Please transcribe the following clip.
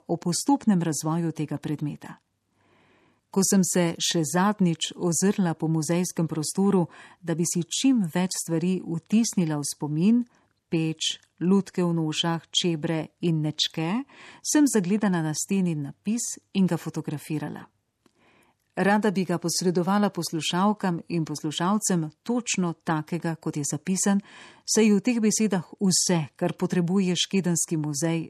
o postopnem razvoju tega predmeta. Ko sem se še zadnjič ozrla po muzejskem prostoru, da bi si čim več stvari vtisnila v spomin - peč, lutke v nožah, čebre in nečke, sem zagledala nasteni napis in ga fotografirala. Rada bi ga posredovala poslušalkam in poslušalcem točno takega, kot je zapisan, saj je v teh besedah vse, kar potrebuje škidenski muzej